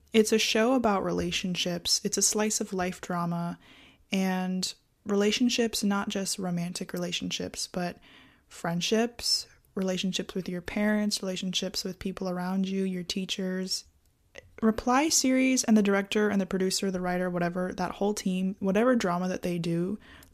it's a show about relationships. It's a slice of life drama and relationships, not just romantic relationships, but friendships, relationships with your parents, relationships with people around you, your teachers. Reply series and the director and the producer, the writer, whatever, that whole team, whatever drama that they do,